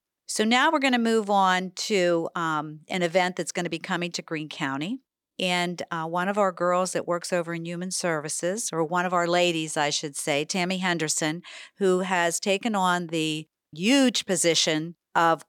So, now we're going to move on to um, an event that's going to be coming to Greene County. And uh, one of our girls that works over in human services, or one of our ladies, I should say, Tammy Henderson, who has taken on the huge position of